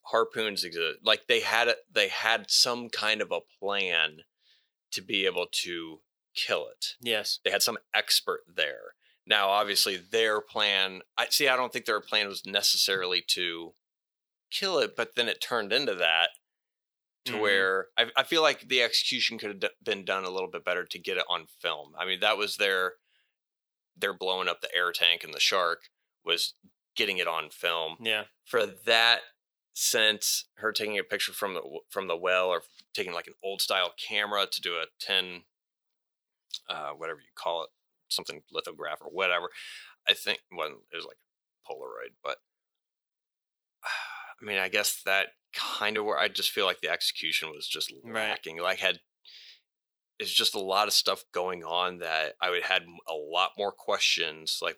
harpoons exist like they had it they had some kind of a plan to be able to kill it yes they had some expert there now obviously their plan i see i don't think their plan was necessarily to kill it but then it turned into that to mm-hmm. where I, I feel like the execution could have d- been done a little bit better to get it on film i mean that was their they blowing up the air tank and the shark was getting it on film yeah for that sense her taking a picture from the from the well or taking like an old style camera to do a 10 uh whatever you call it something lithograph or whatever i think one well, it was like Polaroid but I mean, I guess that kind of where I just feel like the execution was just lacking. Right. Like, had it's just a lot of stuff going on that I would had a lot more questions.